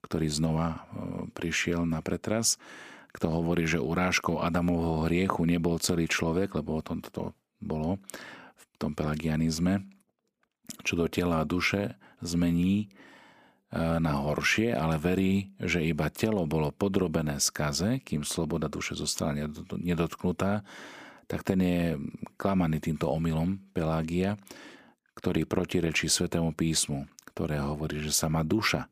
ktorý znova prišiel na pretras. Kto hovorí, že urážkou Adamovho hriechu nebol celý človek, lebo o tomto bolo v tom pelagianizme, čo do tela a duše zmení na horšie, ale verí, že iba telo bolo podrobené skaze, kým sloboda duše zostala nedotknutá tak ten je klamaný týmto omylom Pelágia, ktorý protirečí Svetému písmu, ktoré hovorí, že sama duša,